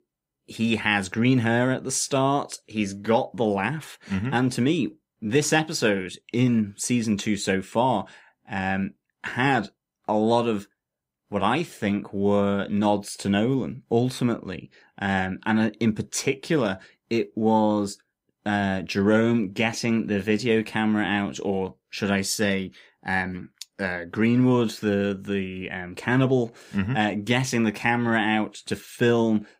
he has green hair at the start. He's got the laugh. Mm-hmm. And to me, this episode in season two so far, um, had a lot of, what I think were nods to Nolan, ultimately, um, and in particular, it was uh, Jerome getting the video camera out, or should I say um, uh, Greenwood, the the um, cannibal, mm-hmm. uh, getting the camera out to film